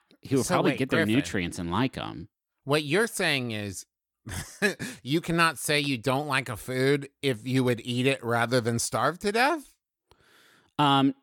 he would so, probably wait, get their Griffin, nutrients and like them what you're saying is you cannot say you don't like a food if you would eat it rather than starve to death um